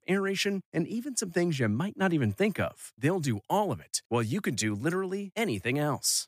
aeration, and even some things you might not even think of. They'll do all of it, while well, you can do literally anything else.